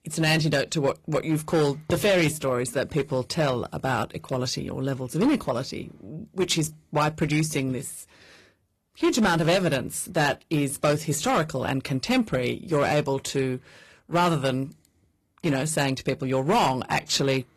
It's an antidote to what, what you've called the fairy stories that people tell about equality or levels of inequality, which is why producing this huge amount of evidence that is both historical and contemporary, you're able to, rather than, you know, saying to people you're wrong, actually